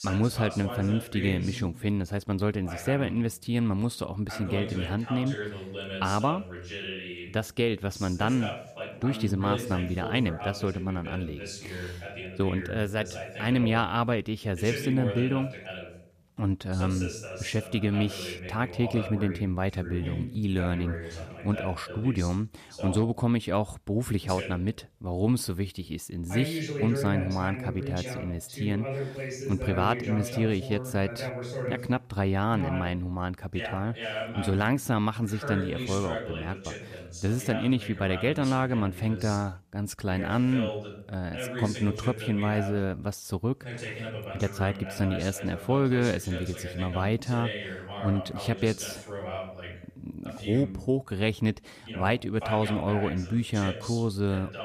Man muss halt eine vernünftige Mischung finden, das heißt, man sollte in sich selber investieren, man muss auch ein bisschen Geld in die Hand nehmen, aber das Geld, was man dann durch diese Maßnahmen wieder einnimmt, das sollte man dann anlegen. So und äh, seit einem Jahr arbeite ich ja selbst in der Bildung und ähm, beschäftige mich tagtäglich mit den Themen Weiterbildung, E-Learning und auch Studium. Und so bekomme ich auch beruflich hautnah mit, warum es so wichtig ist, in sich und sein Humankapital zu investieren. Und privat investiere ich jetzt seit ja, knapp drei Jahren in mein Humankapital und so langsam machen sich dann die Erfolge auch bemerkbar. Das ist dann ähnlich wie bei der Geldanlage. Man fängt da ganz klein an. Es kommt nur tröpfchenweise was zurück. Mit der Zeit gibt es dann die ersten Erfolge. Es entwickelt sich immer weiter. Und ich habe jetzt grob hochgerechnet weit über 1000 Euro in Bücher, Kurse,